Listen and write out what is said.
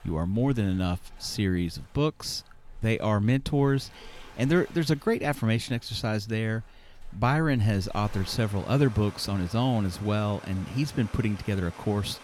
you are more than enough series of books they are mentors and there's a great affirmation exercise there Byron has authored several other books on his own as well, and he's been putting together a course